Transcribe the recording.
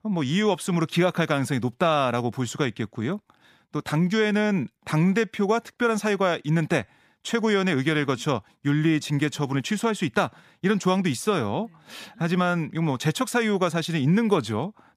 뭐 이유 없음으로 기각할 가능성이 높다라고 볼 수가 있겠고요. 또 당규에는 당대표가 특별한 사유가 있는데 최고위원회 의결을 거쳐 윤리징계 처분을 취소할 수 있다. 이런 조항도 있어요. 하지만 뭐 재척 사유가 사실은 있는 거죠.